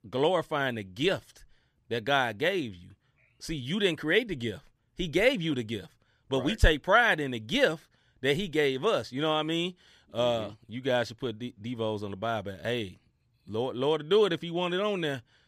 glorify the gift that God gave you. See, you didn't create the gift. He gave you the gift. But right. we take pride in the gift that he gave us, you know what I mean? Uh, mm-hmm. you guys should put D- Devos on the Bible. Hey, Lord, Lord, do it if you want it on there,